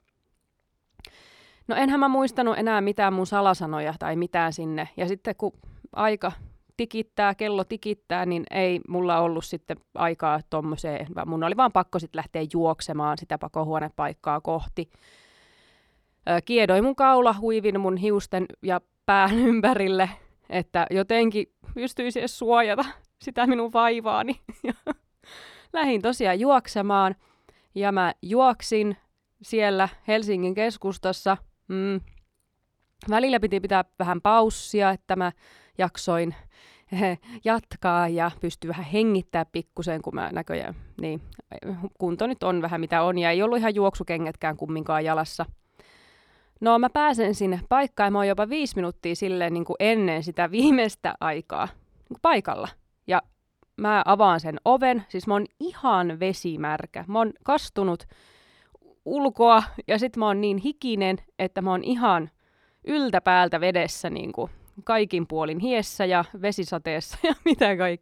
No enhän mä muistanut enää mitään mun salasanoja tai mitään sinne. Ja sitten kun aika Tikittää, kello tikittää, niin ei mulla ollut sitten aikaa tommoseen. Mun oli vaan pakko sitten lähteä juoksemaan sitä pakohuonepaikkaa kohti. Kiedoin mun kaula huivin mun hiusten ja pään ympärille, että jotenkin pystyisi edes suojata sitä minun vaivaani. <läh-> Lähdin tosiaan juoksemaan ja mä juoksin siellä Helsingin keskustassa. Mm. Välillä piti pitää vähän paussia, että mä jaksoin jatkaa ja pystyy vähän hengittämään pikkusen, kun mä näköjään niin, kunto nyt on vähän mitä on ja ei ollut ihan juoksukengätkään kumminkaan jalassa. No mä pääsen sinne paikkaan ja mä oon jopa viisi minuuttia silleen niin kuin ennen sitä viimeistä aikaa niin kuin paikalla. Ja mä avaan sen oven. Siis mä oon ihan vesimärkä. Mä oon kastunut ulkoa ja sit mä oon niin hikinen, että mä oon ihan yltä päältä vedessä niin kuin kaikin puolin hiessä ja vesisateessa ja mitä